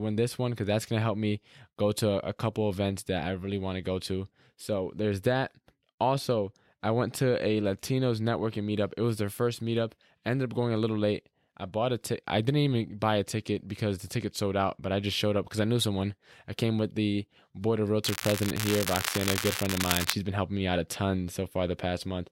win this one because that's gonna help me go to a couple events that I really want to go to. So there's that. Also, I went to a Latinos networking meetup, it was their first meetup, ended up going a little late. I bought a. T- I didn't even buy a ticket because the ticket sold out. But I just showed up because I knew someone. I came with the board of Realtors president here, Roxana, good friend of mine. She's been helping me out a ton so far the past month,